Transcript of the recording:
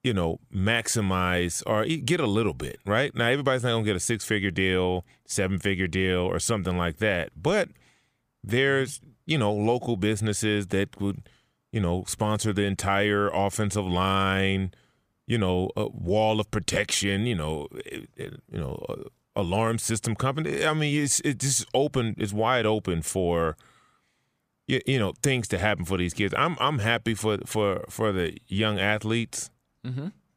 You know, maximize or get a little bit right now. Everybody's not gonna get a six-figure deal, seven-figure deal, or something like that. But there's you know local businesses that would you know sponsor the entire offensive line, you know, a wall of protection, you know, it, it, you know, alarm system company. I mean, it's it just open, it's wide open for you know things to happen for these kids. I'm I'm happy for for for the young athletes.